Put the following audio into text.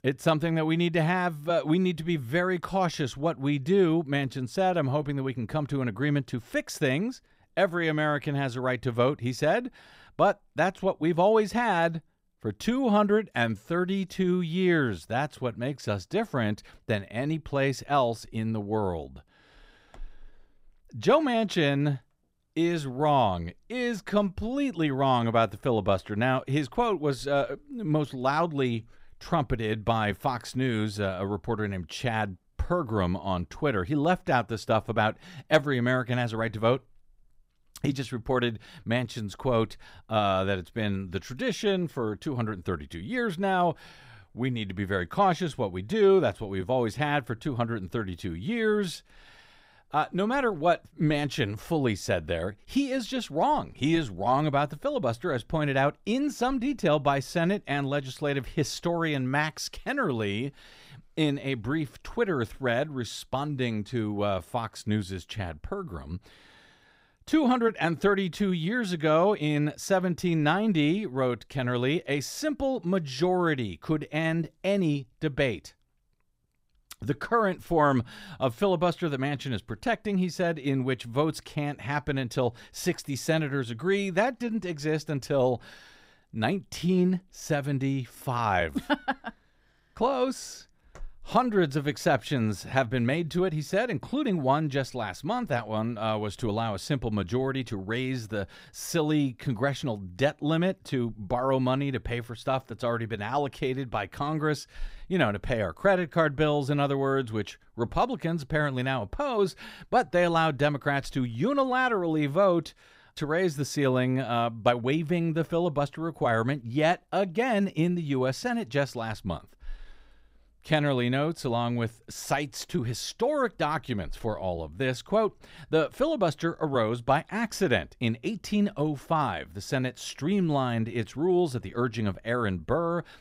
It's something that we need to have. Uh, we need to be very cautious what we do, Manchin said. I'm hoping that we can come to an agreement to fix things. Every American has a right to vote, he said. But that's what we've always had for 232 years. That's what makes us different than any place else in the world. Joe Manchin is wrong, is completely wrong about the filibuster. Now, his quote was uh, most loudly. Trumpeted by Fox News, a reporter named Chad Pergram on Twitter, he left out the stuff about every American has a right to vote. He just reported Mansions quote uh, that it's been the tradition for 232 years now. We need to be very cautious what we do. That's what we've always had for 232 years. Uh, no matter what manchin fully said there, he is just wrong. he is wrong about the filibuster, as pointed out in some detail by senate and legislative historian max kennerly in a brief twitter thread responding to uh, fox news' chad pergram. 232 years ago, in 1790, wrote kennerly, a simple majority could end any debate. The current form of filibuster that Manchin is protecting, he said, in which votes can't happen until 60 senators agree, that didn't exist until 1975. Close. Hundreds of exceptions have been made to it, he said, including one just last month. That one uh, was to allow a simple majority to raise the silly congressional debt limit to borrow money to pay for stuff that's already been allocated by Congress, you know, to pay our credit card bills, in other words, which Republicans apparently now oppose. But they allowed Democrats to unilaterally vote to raise the ceiling uh, by waiving the filibuster requirement yet again in the U.S. Senate just last month kennerly notes along with cites to historic documents for all of this quote the filibuster arose by accident in 1805 the senate streamlined its rules at the urging of aaron burr